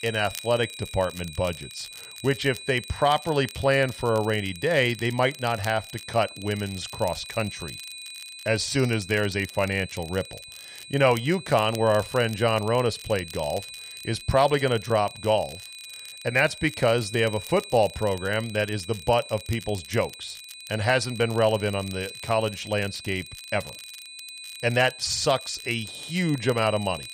in athletic department budgets which if they properly plan for a rainy day they might not have to cut women's cross country as soon as there's a financial ripple, you know, UConn, where our friend John Ronas played golf, is probably going to drop golf. And that's because they have a football program that is the butt of people's jokes and hasn't been relevant on the college landscape ever. And that sucks a huge amount of money.